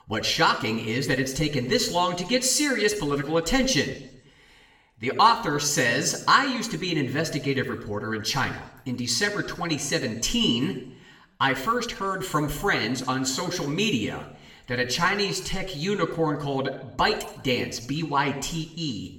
What's shocking is that it's taken this long to get serious political attention. The author says, I used to be an investigative reporter in China. In December 2017, I first heard from friends on social media that a Chinese tech unicorn called Bite Dance BYTE,